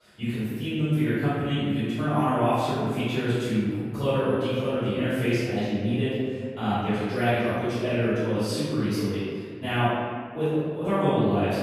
You can theme them for your company. You can turn on or off certain features to clutter or declutter the interface as you need it. Um, there's a drag-and-drop widget editor to do all this super easily. Now, with with our mobile lives,